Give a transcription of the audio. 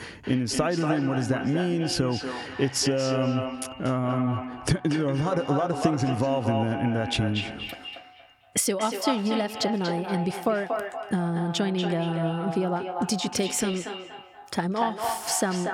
in inside of them? What does that mean? So it's um, um, there are a lot of, a lot of things involved in that in that change. So after you left Gemini and before uh, joining uh, Viola, did you take some time off? Some